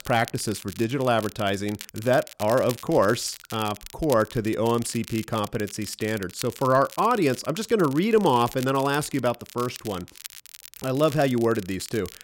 practices for digital advertising that are of course uh, core to the omcp competency standards so for our audience i'm just going to read them off and then i'll ask you about the first one i love how you worded these two